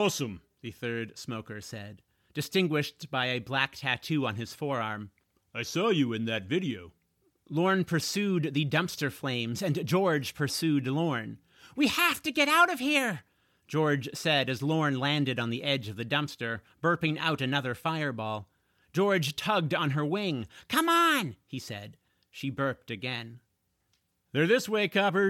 the third smoker said, distinguished by a black tattoo on his forearm. I saw you in that video. Lorne pursued the dumpster flames, and George pursued Lorne. We have to get out of here, George said as Lorne landed on the edge of the dumpster, burping out another fireball. George tugged on her wing. Come on, he said. She burped again. They're this way,